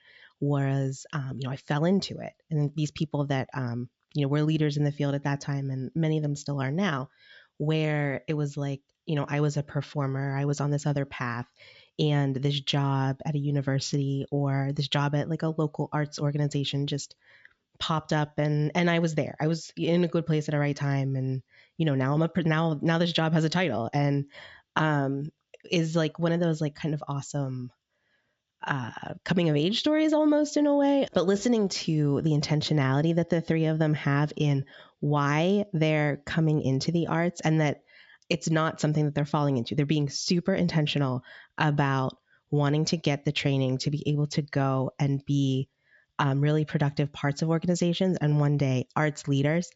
was, um, you know, I fell into it. And these people that, um, you know, were leaders in the field at that time, and many of them still are now, where it was like, you know, I was a performer, I was on this other path and this job at a university or this job at like a local arts organization just popped up and, and I was there, I was in a good place at a right time. And, you know, now I'm a, now, now this job has a title and, um, is like one of those like kind of awesome, uh, coming of age stories almost in a way, but listening to the intentionality that the three of them have in why they're coming into the arts and that it's not something that they're falling into they're being super intentional about wanting to get the training to be able to go and be um, really productive parts of organizations and one day arts leaders